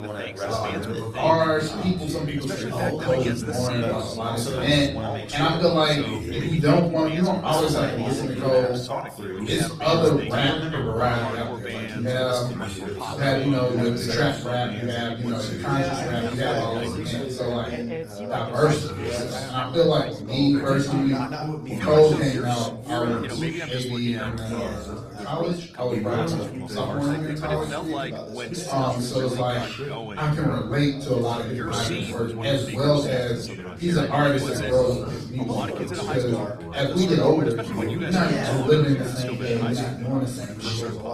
Um, bars, people, some people say, oh, Cole is boring, blah, blah, blah, this and that. And I feel like, if you don't want, you don't always have to listen to Cole. It's other rap and variety out there. Like you have, you have, you know, your, your trap rap. You have, you know, your conscious rap. You have all this and that. So like, diverse yourself. And I feel like with me personally, when Cole came out, I was maybe in uh, college. I was probably my sophomore year in college, maybe. Um, so it's like I can relate to a lot of his body of work as well as he's an artist that grows with his music. Because as we get older, we're not do, living the same thing. We're not doing the same shit.